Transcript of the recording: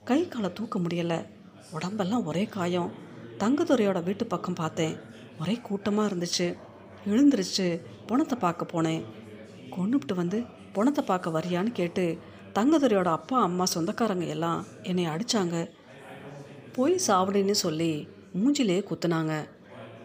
கை காலை தூக்க முடியலை உடம்பெல்லாம் ஒரே காயம் தங்க வீட்டு பக்கம் பார்த்தேன் ஒரே கூட்டமாக இருந்துச்சு எழுந்துருச்சு பணத்தை பார்க்க போனேன் கொண்டுப்பிட்டு வந்து புணத்தை பார்க்க வரியான்னு கேட்டு தங்கதுரையோட அப்பா அம்மா சொந்தக்காரங்க எல்லாம் என்னை அடித்தாங்க போய் சாவுடின்னு சொல்லி மூஞ்சிலேயே குத்துனாங்க